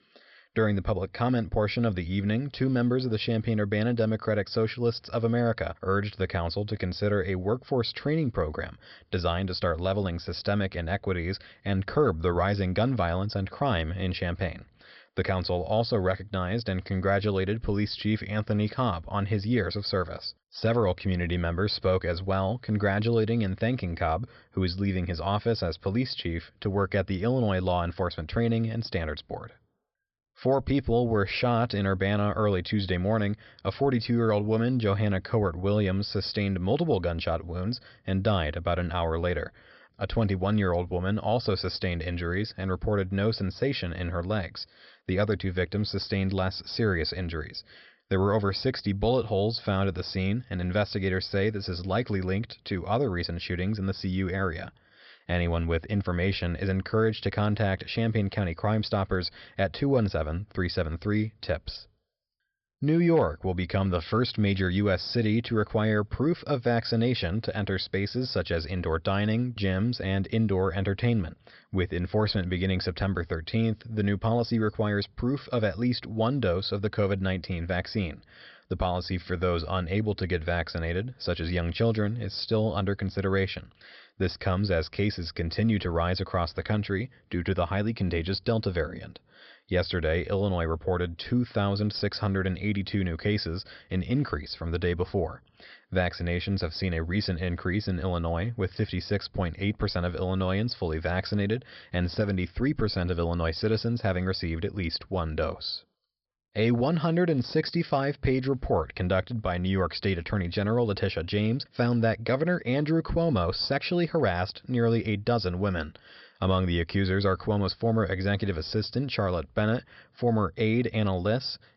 During the public comment portion of the evening, two members of the Champaign Urbana Democratic Socialists of America urged the council to consider a workforce training program designed to start leveling systemic inequities and curb the rising gun violence and crime in Champaign. The council also recognized and congratulated Police Chief Anthony Cobb on his years of service. Several community members spoke as well, congratulating and thanking Cobb, who is leaving his office as police chief, to work at the Illinois Law Enforcement Training and Standards Board. Four people were shot in Urbana early Tuesday morning. A 42 year old woman, Johanna Cohort Williams, sustained multiple gunshot wounds and died about an hour later. A 21 year old woman also sustained injuries and reported no sensation in her legs. The other two victims sustained less serious injuries. There were over 60 bullet holes found at the scene, and investigators say this is likely linked to other recent shootings in the CU area. Anyone with information is encouraged to contact Champaign County Crime Stoppers at 217 373 TIPS. New York will become the first major U.S. city to require proof of vaccination to enter spaces such as indoor dining, gyms, and indoor entertainment. With enforcement beginning September 13th, the new policy requires proof of at least one dose of the COVID 19 vaccine. The policy for those unable to get vaccinated, such as young children, is still under consideration. This comes as cases continue to rise across the country due to the highly contagious Delta variant. Yesterday, Illinois reported 2,682 new cases, an increase from the day before. Vaccinations have seen a recent increase in Illinois with 56.8% of Illinoisans fully vaccinated and 73% of Illinois citizens having received at least one dose. A 165-page report conducted by New York State Attorney General Letitia James found that Governor Andrew Cuomo sexually harassed nearly a dozen women. Among the accusers are Cuomo's former executive assistant Charlotte Bennett, former aide Anna Liss,